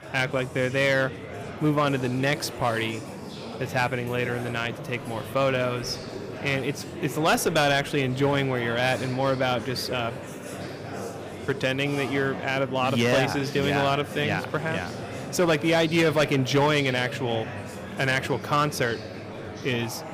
act like they're there, move on to the next party that's happening later in the night to take more photos, and it's it's less about actually enjoying where you're at and more about just. Uh, pretending that you're at a lot of yeah, places doing yeah, a lot of things yeah, perhaps yeah. so like the idea of like enjoying an actual an actual concert is